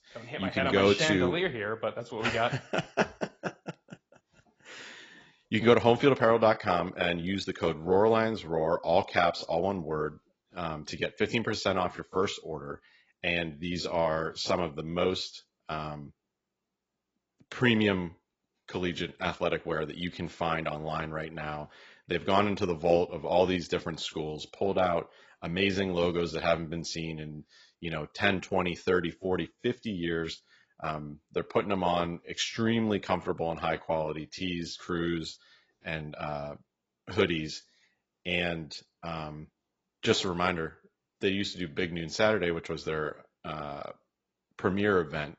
hit my you head can on the chandelier to... here, but that's what we got. You can go to homefieldapparel.com and use the code ROARLINES ROAR, all caps, all one word, um, to get 15% off your first order. And these are some of the most um, premium collegiate athletic wear that you can find online right now. They've gone into the vault of all these different schools, pulled out amazing logos that haven't been seen in you know 10, 20, 30, 40, 50 years. Um, they're putting them on extremely comfortable and high quality tees, crews, and uh, hoodies. And um, just a reminder, they used to do Big Noon Saturday, which was their uh, premier event.